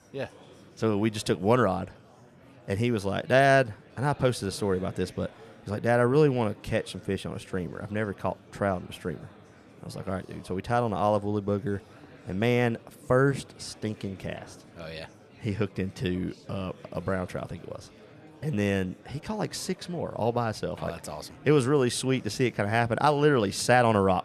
Yeah. So we just took one rod. And he was like, Dad, and I posted a story about this, but he's like, Dad, I really want to catch some fish on a streamer. I've never caught trout on a streamer. I was like, All right, dude. So we tied on the olive woolly booger, and man, first stinking cast. Oh, yeah. He hooked into a, a brown trout, I think it was. And then he caught like six more all by himself. Oh, like, that's awesome. It was really sweet to see it kind of happen. I literally sat on a